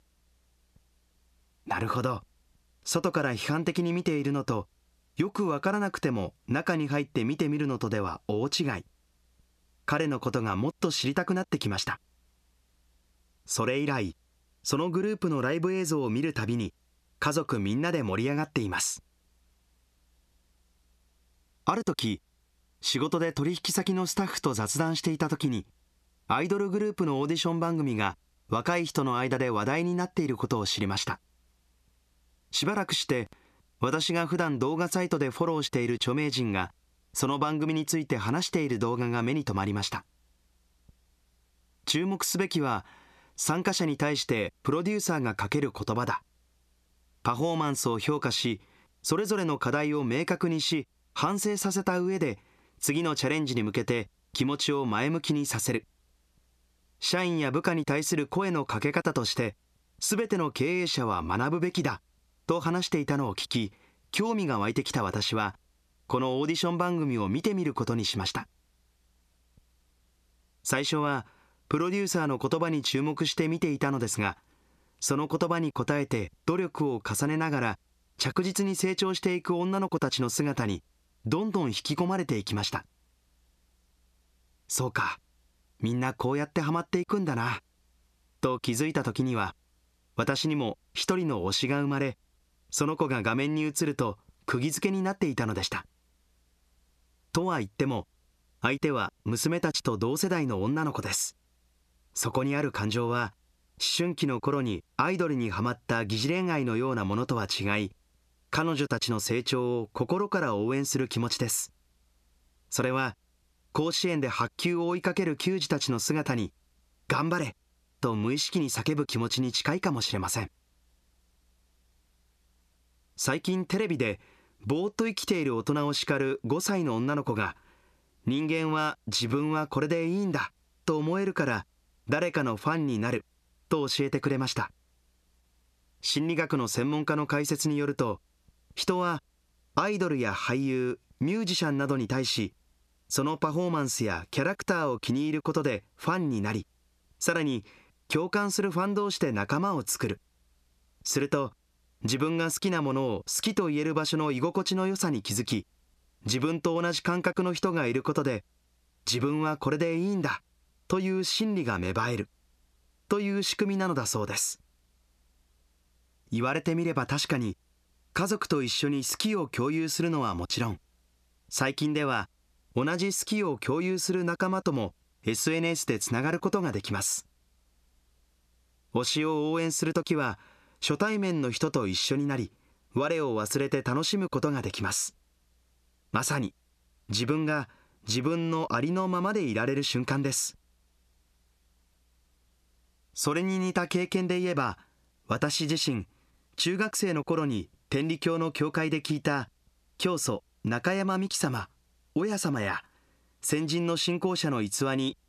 なるほど外から批判的に見ているのとよく分からなくても中に入って見てみるのとでは大違い彼のことがもっと知りたくなってきましたそれ以来そのグループのライブ映像を見るたびに家族みんなで盛り上がっていますある時仕事で取引先のスタッフと雑談していたときにアイドルグループのオーディション番組が若い人の間で話題になっていることを知りましたしばらくして私が普段動画サイトでフォローしている著名人がその番組について話している動画が目に留まりました注目すべきは参加者に対してプロデューサーがかける言葉だパフォーマンスを評価しそれぞれの課題を明確にし反省させた上で次のチャレンジに向けて気持ちを前向きにさせる社員や部下に対する声のかけ方としてすべての経営者は学ぶべきだと話していたのを聞き興味が湧いてきた私はこのオーディション番組を見てみることにしました。最初はプロデューサーの言葉に注目して見ていたのですが、その言葉に応えて、努力を重ねながら、着実に成長していく女の子たちの姿に、どんどん引き込まれていきました。そうか、みんなこうやってハマっていくんだな、と気づいた時には、私にも一人の推しが生まれ、その子が画面に映ると、釘付けになっていたのでした。とは言っても、相手は娘たちと同世代の女の子です。そこにある感情は思春期の頃にアイドルにはまった疑似恋愛のようなものとは違い彼女たちの成長を心から応援する気持ちですそれは甲子園で発球を追いかける球児たちの姿に「頑張れ!」と無意識に叫ぶ気持ちに近いかもしれません最近テレビでぼーっと生きている大人を叱る5歳の女の子が「人間は自分はこれでいいんだ」と思えるから誰かのファンになると教えてくれました心理学の専門家の解説によると人はアイドルや俳優ミュージシャンなどに対しそのパフォーマンスやキャラクターを気に入ることでファンになりさらに共感するファン同士で仲間を作るするすと自分が好きなものを好きと言える場所の居心地の良さに気づき自分と同じ感覚の人がいることで「自分はこれでいいんだ」。という心理が芽生えるという仕組みなのだそうです言われてみれば確かに家族と一緒にスキーを共有するのはもちろん最近では同じスキーを共有する仲間とも SNS でつながることができます推しを応援するときは初対面の人と一緒になり我を忘れて楽しむことができますまさに自分が自分のありのままでいられる瞬間ですそれに似た経験でいえば、私自身、中学生の頃に天理教の教会で聞いた教祖、中山美紀様、親様や、先人の信仰者の逸話に